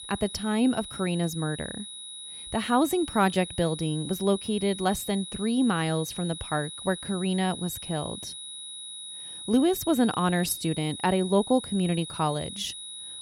at the time of Karina's murder. The housing project building was located less than three miles from the park where Karina was killed. Lewis was an honor student at a local community college,